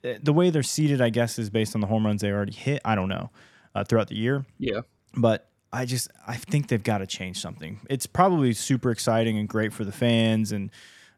the way they're seated, I guess, is based on the home runs they already hit. I don't know, uh, throughout the year. Yeah. But I just, I think they've got to change something. It's probably super exciting and great for the fans, and